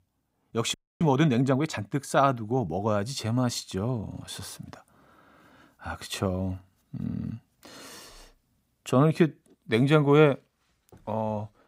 역시 모든 냉장고에 잔뜩 쌓아두고 먹어야지 제 맛이죠 썼습니다 아, 그렇죠. 음. 저는 이렇게 냉장고에 어,